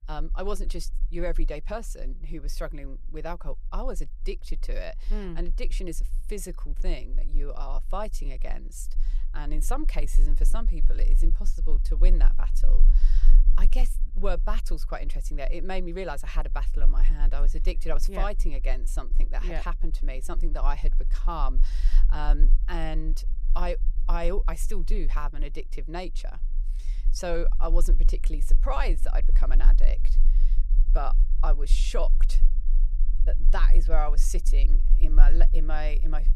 Um, I wasn't just your everyday person who was struggling with alcohol. I was addicted to it. Mm. And addiction is a physical thing that you are fighting against. And in some cases, and for some people, it is impossible to win that battle. I guess, were battles quite interesting there? It made me realize I had a battle on my hand. I was addicted. I was yeah. fighting against something that had yeah. happened to me, something that I had become. Um, and I, I, I still do have an addictive nature so i wasn't particularly surprised that i'd become an addict but i was shocked that that is where i was sitting in my in my in my